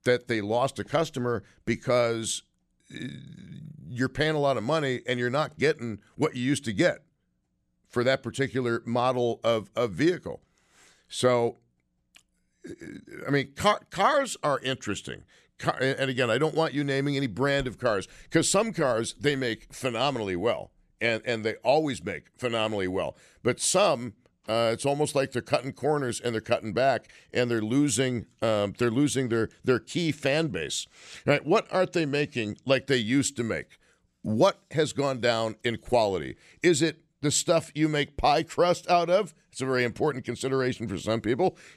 that they lost a customer because you're paying a lot of money and you're not getting what you used to get for that particular model of, of vehicle. So, I mean, car, cars are interesting. Car, and again I don't want you naming any brand of cars because some cars they make phenomenally well and, and they always make phenomenally well but some uh, it's almost like they're cutting corners and they're cutting back and they're losing um, they're losing their their key fan base right what aren't they making like they used to make what has gone down in quality is it the stuff you make pie crust out of it's a very important consideration for some people